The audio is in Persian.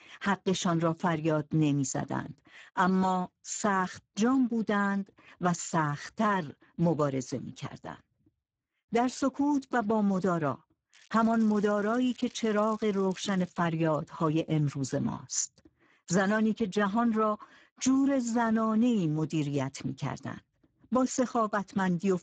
حقشان را فریاد نمی زدند، اما سخت جان بودند و سختتر مبارزه می کردند. در سکوت و با مدارا همان مدارایی که چراغ روشن فریادهای امروز ماست زنانی که جهان را جور زنانه مدیریت می کردن. با سخاوتمندی و